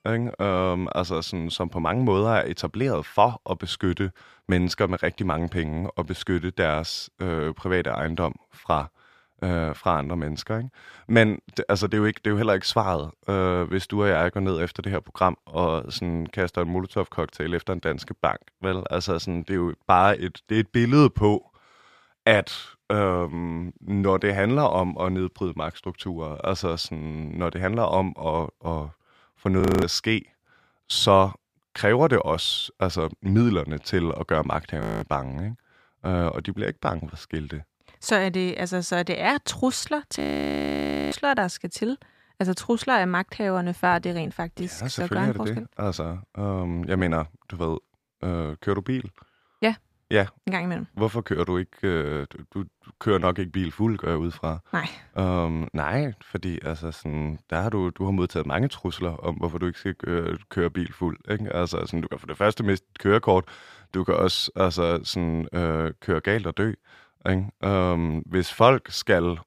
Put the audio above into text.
Øhm, altså sådan, som på mange måder er etableret for at beskytte mennesker med rigtig mange penge, og beskytte deres øh, private ejendom fra fra andre mennesker. Ikke? Men altså, det, er jo ikke, det, er jo heller ikke svaret, øh, hvis du og jeg går ned efter det her program og sådan, kaster en molotov-cocktail efter en danske bank. Vel? Altså, sådan, det er jo bare et, det er et billede på, at øhm, når det handler om at nedbryde magtstrukturer, altså sådan, når det handler om at, at få noget til at ske, så kræver det også altså, midlerne til at gøre magthaverne bange. Ikke? Øh, og de bliver ikke bange for skilte. Så er det, altså, så er det er trusler, tænker trusler, der skal til? Altså trusler er magthaverne, før det er rent faktisk ja, selvfølgelig så gør er det en forskel? Det. Altså, øhm, jeg mener, du ved, øh, kører du bil? Ja. ja, en gang imellem. Hvorfor kører du ikke? Øh, du, du, kører nok ikke bil fuld, gør jeg ud fra. Nej. Øhm, nej, fordi altså, sådan, der har du, du har modtaget mange trusler om, hvorfor du ikke skal køre, køre bil fuld. Ikke? Altså, sådan, du kan for det første miste et kørekort. Du kan også altså, sådan, øh, køre galt og dø. Okay. Um, hvis folk skal,